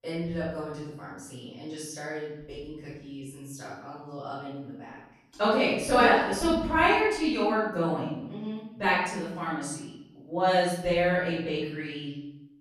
ended up going to the pharmacy and just started baking cookies and stuff on a little oven in the back. Okay, so, yeah. I, so prior to your going mm-hmm. back to the pharmacy, was there a bakery